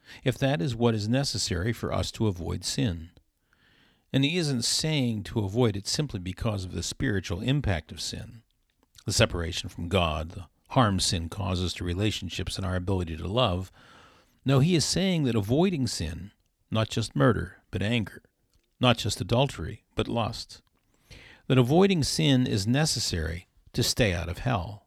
if that is what is necessary for us to avoid sin. And he isn't saying to avoid it simply because of the spiritual impact of sin the separation from God, the harm sin causes to relationships and our ability to love. No, he is saying that avoiding sin. Not just murder, but anger. Not just adultery, but lust. That avoiding sin is necessary to stay out of hell.